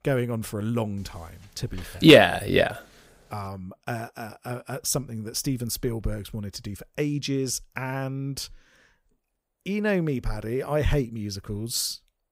going on for a long time, to be fair. Yeah, yeah. Um, uh, uh, uh, uh, something that Steven Spielberg's wanted to do for ages. And you know me, Paddy, I hate musicals.